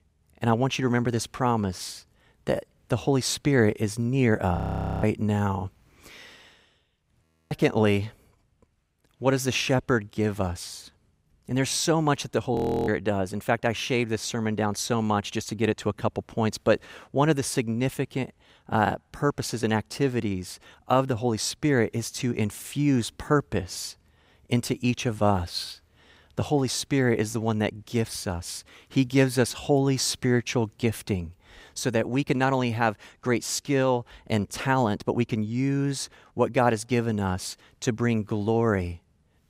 And I want you to remember this promise that the Holy Spirit is near us right now. Secondly, what does the Shepherd give us? And there's so much that the Holy Spirit does. In fact, I shaved this sermon down so much just to get it to a couple points, but one of the significant uh, purposes and activities of the Holy Spirit is to infuse purpose into each of us. The Holy Spirit is the one that gifts us. He gives us holy spiritual gifting so that we can not only have great skill and talent, but we can use what God has given us to bring glory